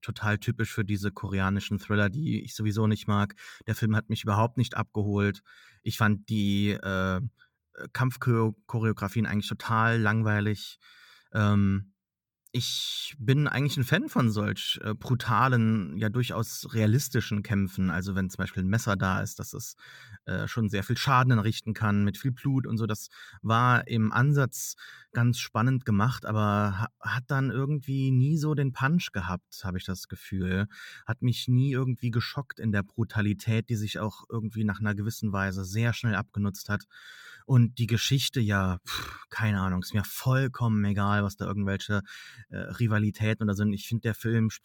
total typisch für diese koreanischen Thriller, die ich sowieso nicht mag. Der Film hat mich überhaupt nicht abgeholt. Ich fand die äh, Kampfchoreografien eigentlich total langweilig. Ähm ich bin eigentlich ein Fan von solch äh, brutalen, ja durchaus realistischen Kämpfen. Also wenn zum Beispiel ein Messer da ist, dass es äh, schon sehr viel Schaden anrichten kann, mit viel Blut und so. Das war im Ansatz ganz spannend gemacht, aber ha- hat dann irgendwie nie so den Punch gehabt, habe ich das Gefühl. Hat mich nie irgendwie geschockt in der Brutalität, die sich auch irgendwie nach einer gewissen Weise sehr schnell abgenutzt hat. Und die Geschichte ja, pff, keine Ahnung, ist mir vollkommen egal, was da irgendwelche Rivalitäten oder so. Und ich finde, der Film